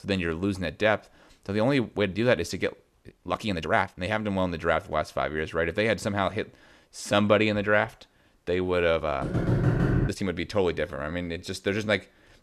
So then you're losing that depth. So the only way to do that is to get lucky in the draft and they haven't done well in the draft the last five years right if they had somehow hit somebody in the draft they would have uh, this team would be totally different i mean it's just they're just like